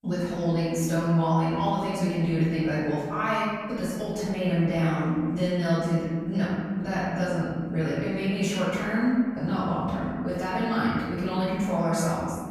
withholding stonewalling all the things we can do to think like well if i put this ultimatum down then they'll do the, no that doesn't really it may be short term but not long term with that in mind we can only control ourselves